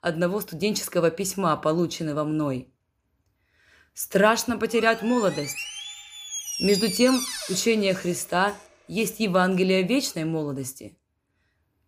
одного студенческого письма, полученного мной. «Страшно потерять молодость! Между тем, учение Христа есть Евангелие вечной молодости!»